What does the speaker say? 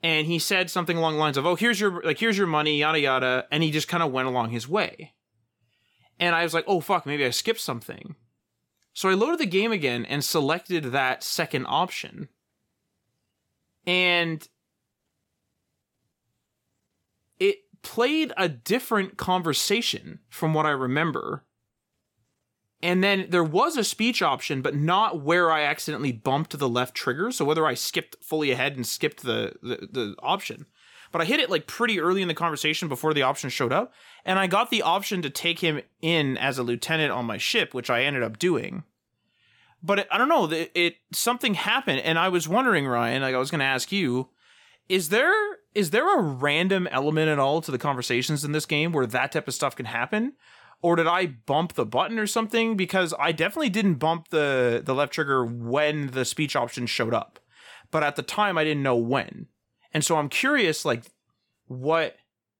and he said something along the lines of oh here's your like here's your money yada yada and he just kind of went along his way and i was like oh fuck maybe i skipped something so i loaded the game again and selected that second option and it played a different conversation from what I remember and then there was a speech option but not where I accidentally bumped the left trigger so whether I skipped fully ahead and skipped the, the the option. but I hit it like pretty early in the conversation before the option showed up and I got the option to take him in as a lieutenant on my ship which I ended up doing. but it, I don't know it, it something happened and I was wondering Ryan like I was gonna ask you, is there is there a random element at all to the conversations in this game where that type of stuff can happen? Or did I bump the button or something? Because I definitely didn't bump the the left trigger when the speech option showed up. But at the time I didn't know when. And so I'm curious, like what,